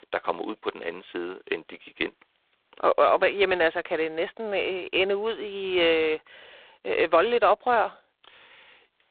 der kommer ud på den anden side, end de gik ind. Og, og jamen, altså, kan det næsten ende ud i øh, voldeligt oprør?